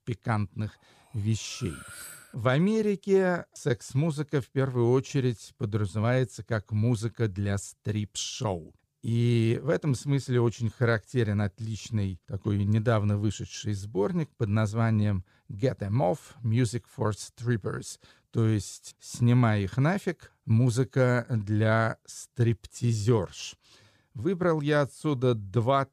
пикантных вещей. В Америке секс-музыка в первую очередь подразумевается как музыка для стрип-шоу. И в этом смысле очень характерен отличный такой недавно вышедший сборник под названием «Get them off, music for strippers», то есть «Снимай их нафиг, музыка для стриптизерш». Выбрал я отсюда два